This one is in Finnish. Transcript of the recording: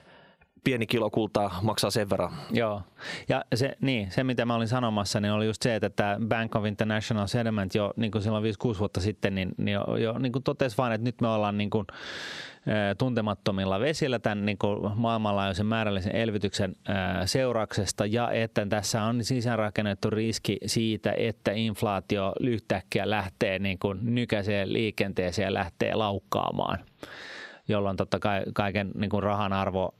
Pieni kilo kultaa maksaa sen verran. Joo, ja se, niin, se mitä mä olin sanomassa, niin oli just se, että tämä Bank of International Sediment jo silloin 5-6 vuotta sitten niin jo, jo niin totesi vain, että nyt me ollaan niin kun, tuntemattomilla vesillä tämän niin kun, maailmanlaajuisen määrällisen elvytyksen seurauksesta ja että tässä on sisäänrakennettu riski siitä, että inflaatio yhtäkkiä lähtee niin kun, nykäiseen liikenteeseen ja lähtee laukkaamaan jolloin kai, kaiken niin kuin, rahan arvo